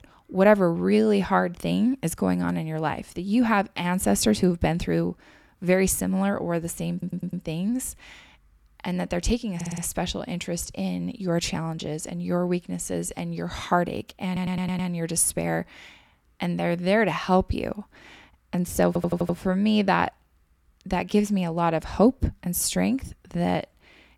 whatever really hard thing is going on in your life that you have ancestors who have been through very similar or the same things and that they're taking a special interest in your challenges and your weaknesses and your heartache and your despair and they're there to help you. And so for me that that gives me a lot of hope and strength that